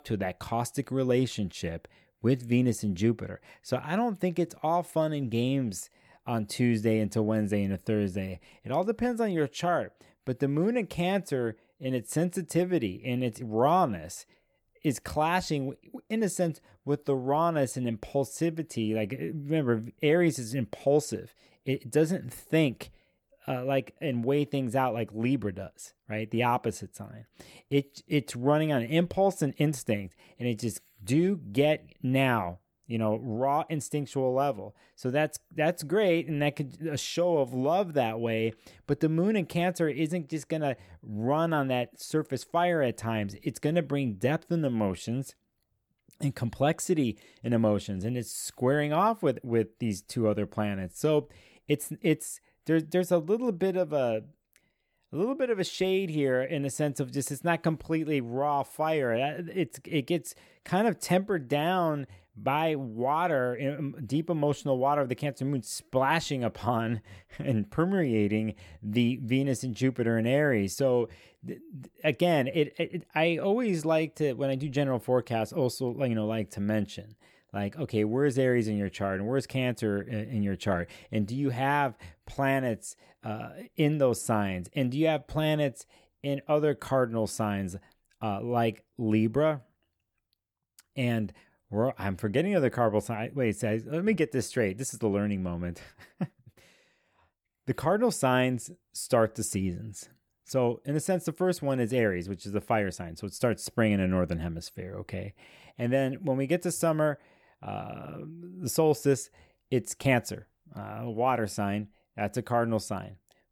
to that caustic relationship with venus and jupiter so i don't think it's all fun and games on Tuesday until Wednesday and a Thursday, it all depends on your chart. But the Moon in Cancer, and its sensitivity, and its rawness, is clashing, in a sense, with the rawness and impulsivity. Like remember, Aries is impulsive; it doesn't think uh, like and weigh things out like Libra does. Right, the opposite sign. It it's running on impulse and instinct, and it just do get now. You know, raw instinctual level. So that's that's great, and that could a show of love that way. But the Moon in Cancer isn't just gonna run on that surface fire at times. It's gonna bring depth in emotions and complexity in emotions, and it's squaring off with with these two other planets. So it's it's there's there's a little bit of a a little bit of a shade here in the sense of just it's not completely raw fire. It's it gets kind of tempered down. By water, deep emotional water of the Cancer Moon splashing upon and permeating the Venus and Jupiter and Aries. So again, it, it I always like to when I do general forecasts also, you know, like to mention, like okay, where's Aries in your chart and where's Cancer in your chart, and do you have planets uh, in those signs, and do you have planets in other cardinal signs uh, like Libra and. Well, I'm forgetting other cardinal carbos- sign. Wait, let me get this straight. This is the learning moment. the cardinal signs start the seasons. So, in a sense, the first one is Aries, which is a fire sign. So it starts spring in the northern hemisphere. Okay, and then when we get to summer, uh, the solstice, it's Cancer, a uh, water sign. That's a cardinal sign.